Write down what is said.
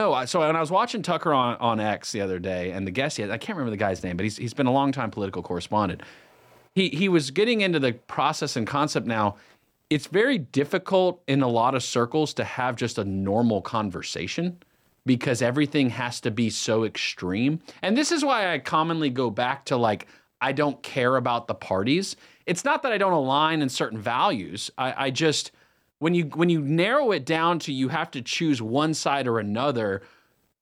So, when I was watching Tucker on, on X the other day and the guest, I can't remember the guy's name, but he's, he's been a longtime political correspondent. He, he was getting into the process and concept now. It's very difficult in a lot of circles to have just a normal conversation because everything has to be so extreme. And this is why I commonly go back to like, I don't care about the parties. It's not that I don't align in certain values, I, I just when you when you narrow it down to you have to choose one side or another